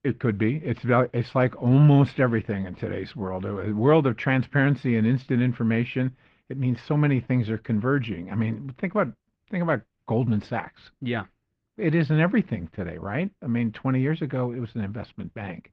It could be. It's it's like almost everything in today's world—a world of transparency and instant information. It means so many things are converging. I mean, think about think about Goldman Sachs. Yeah it isn't everything today right i mean 20 years ago it was an investment bank